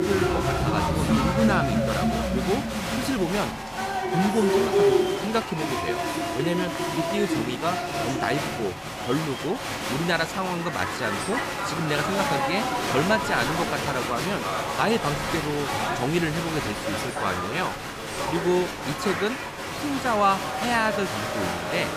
것 같아 가지고 이 은근함이 있더라고요. 그리고 음. 뜻을 보면 곰곰 생각하게 생각해 보게 돼요. 왜냐하면 이때의 정의가 너무 낡고 별루고 우리나라 상황과 맞지 않고 지금 내가 생각하기에 걸맞지 않은 것 같아라고 하면 나의 방식대로 또 정의를 해보게 될수 있을 거 아니에요. 그리고 이 책은 풍자와 해학을 담고 있는데